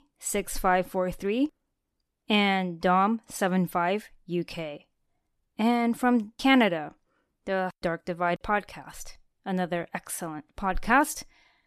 and dom75uk, and from Canada, the Dark Divide podcast, another excellent podcast,